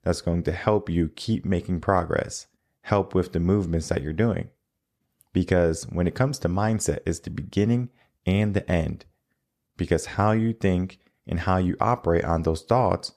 that's going to help you keep making progress, help with the movements that you're doing? Because when it comes to mindset, it's the beginning and the end. Because how you think and how you operate on those thoughts